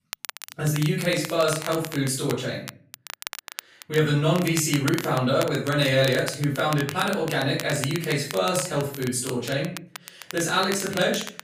as the UK's first health food store chain. We have the non-VC root founder with Rene Elliott, who founded Planet Organic as the UK's first health food store chain. There's Alex de Pledge,